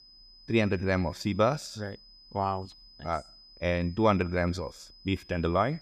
Three hundred grams of seabass. Right. Wow. Uh, nice. And two hundred grams of beef tenderloin,